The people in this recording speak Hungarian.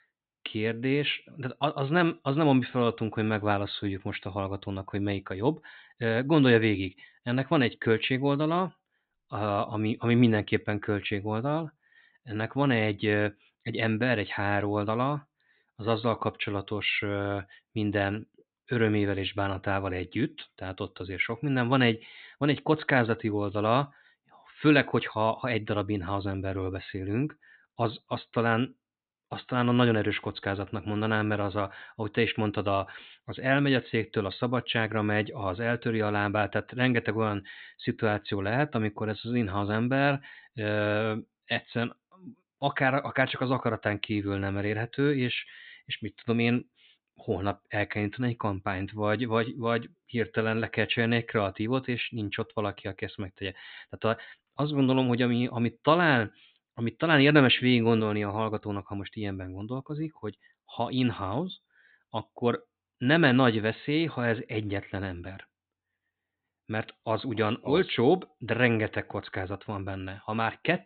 kérdés, de az, nem, az nem a mi feladatunk, hogy megválaszoljuk most a hallgatónak, hogy melyik a jobb. E, Gondolja végig, ennek van egy költségoldala, ami, ami mindenképpen költségoldal, ennek van egy, egy ember, egy hár oldala, az azzal kapcsolatos minden örömével és bánatával együtt, tehát ott azért sok minden. Van egy, van egy kockázati oldala, főleg, hogyha ha egy darab in az emberről beszélünk, az, az, talán, az talán a nagyon erős kockázatnak mondanám, mert az, a, ahogy te is mondtad, a, az elmegy a cégtől, a szabadságra megy, az eltöri a lábát, tehát rengeteg olyan szituáció lehet, amikor ez az in az ember e, egyszerűen, Akár, akár, csak az akaratán kívül nem elérhető, és, és mit tudom én, holnap el kell egy kampányt, vagy, vagy, vagy hirtelen le kell egy kreatívot, és nincs ott valaki, aki ezt megtegye. Tehát a, azt gondolom, hogy amit ami talán, ami talán érdemes végig gondolni a hallgatónak, ha most ilyenben gondolkozik, hogy ha in-house, akkor nem-e nagy veszély, ha ez egyetlen ember? Mert az ugyan olcsóbb, de rengeteg kockázat van benne. Ha már